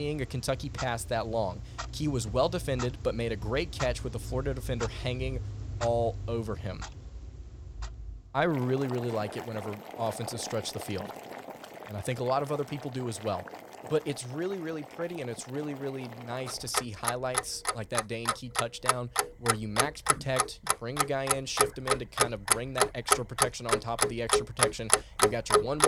a Kentucky pass that long. Key was well defended, but made a great catch with the Florida defender hanging all over him. I really, really like it whenever offenses stretch the field. And I think a lot of other people do as well. But it's really, really pretty, and it's really, really nice to see highlights like that Dane Key touchdown where you max protect, you bring a guy in, shift him in to kind of bring that extra protection on top of the extra protection. You've got your one